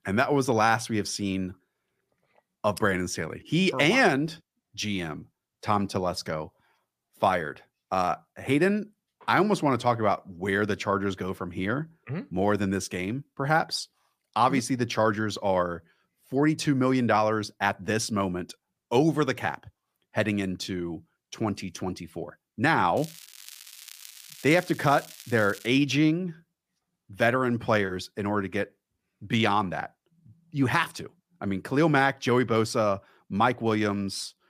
And that was the last we have seen of Brandon Staley. He and GM Tom Telesco fired. Uh Hayden, I almost want to talk about where the Chargers go from here, mm-hmm. more than this game, perhaps. Obviously, mm-hmm. the Chargers are 42 million dollars at this moment over the cap heading into 2024. Now they have to cut their aging veteran players in order to get. Beyond that, you have to. I mean, Khalil Mack, Joey Bosa, Mike Williams,